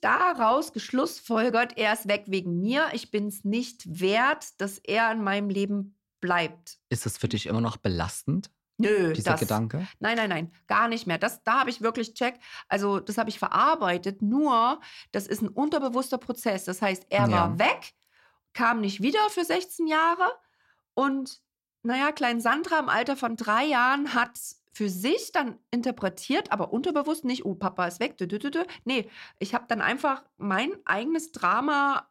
daraus geschlussfolgert: er ist weg wegen mir. Ich bin es nicht wert, dass er in meinem Leben bleibt. Ist das für dich immer noch belastend? Nö, Dieser das. Gedanke. Nein, nein, nein, gar nicht mehr. Das, da habe ich wirklich checkt. Also, das habe ich verarbeitet. Nur, das ist ein unterbewusster Prozess. Das heißt, er ja. war weg, kam nicht wieder für 16 Jahre. Und, naja, Klein Sandra im Alter von drei Jahren hat für sich dann interpretiert, aber unterbewusst nicht. Oh, Papa ist weg. Nee, ich habe dann einfach mein eigenes Drama